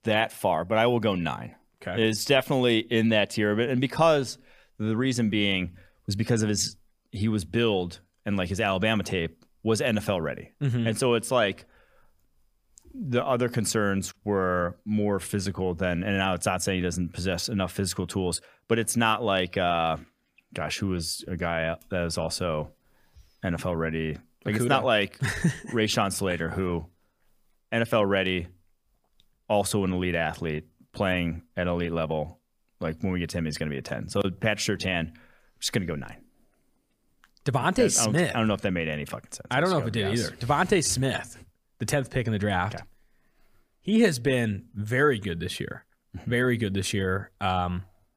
that far, but I will go nine. Okay. Is definitely in that tier but and because the reason being was because of his he was billed and like his Alabama tape was NFL ready. Mm-hmm. And so it's like the other concerns were more physical than and now it's not saying he doesn't possess enough physical tools, but it's not like uh, gosh, who was a guy that is also NFL ready. Like A-cuda. it's not like Ray Sean Slater, who NFL ready, also an elite athlete. Playing at elite level, like when we get to him, he's going to be a 10. So Patrick Sertan, I'm just going to go nine. Devonte Smith. I don't, I don't know if that made any fucking sense. I don't know if it, it did us. either. Devonte Smith, the 10th pick in the draft, okay. he has been very good this year. Very good this year. Um,